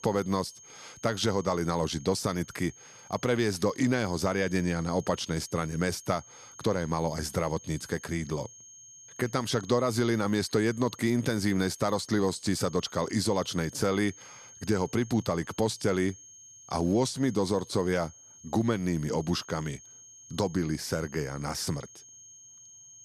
takže ho dali naložiť do sanitky a previesť do iného zariadenia na opačnej strane mesta, ktoré malo aj zdravotnícke krídlo. Keď tam však dorazili na miesto jednotky intenzívnej starostlivosti, sa dočkal izolačnej cely, kde ho pripútali k posteli a 8 dozorcovia gumennými obuškami dobili Sergeja na smrť.